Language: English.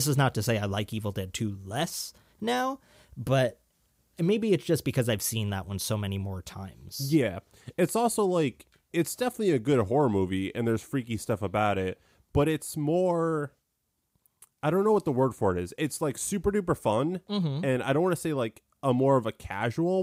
is not to say I like Evil Dead two less now, but maybe it's just because I've seen that one so many more times. Yeah, it's also like it's definitely a good horror movie, and there's freaky stuff about it, but it's more. I don't know what the word for it is. It's like super duper fun, mm-hmm. and I don't want to say like a more of a casual